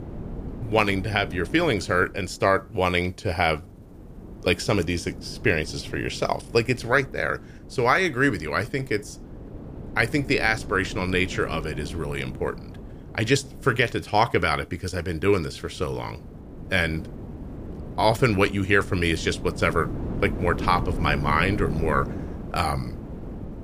wanting to have your feelings hurt and start wanting to have like some of these experiences for yourself like it's right there so I agree with you I think it's I think the aspirational nature of it is really important. I just forget to talk about it because I've been doing this for so long. And often what you hear from me is just what's ever like more top of my mind or more, um